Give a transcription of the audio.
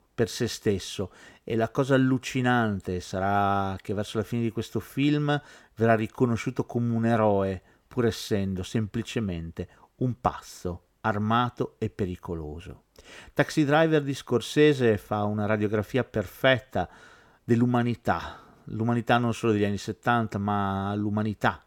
per se stesso, e la cosa allucinante sarà che verso la fine di questo film verrà riconosciuto come un eroe, pur essendo semplicemente un pazzo armato e pericoloso. Taxi Driver di Scorsese fa una radiografia perfetta dell'umanità. L'umanità non solo degli anni 70, ma l'umanità,